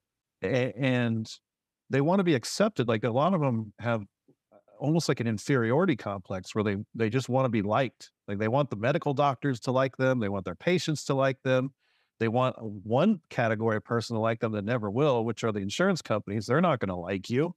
and they want to be accepted. Like a lot of them have almost like an inferiority complex where they, they just want to be liked. Like they want the medical doctors to like them. They want their patients to like them. They want one category of person to like them that never will, which are the insurance companies. They're not going to like you.